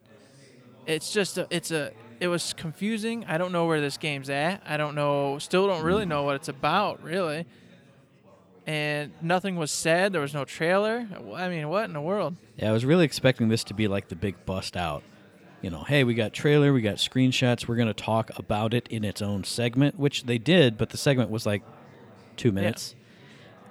it's just a, it's a it was confusing. I don't know where this game's at. I don't know. Still don't mm. really know what it's about really. And nothing was said. There was no trailer. I mean, what in the world? Yeah, I was really expecting this to be like the big bust out. You know, hey, we got trailer, we got screenshots, we're going to talk about it in its own segment, which they did, but the segment was like two minutes. Yeah.